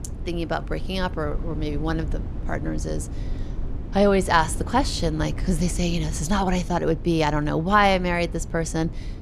thinking about breaking up or or maybe one of the partners is i always ask the question like because they say you know this is not what i thought it would be i don't know why i married this person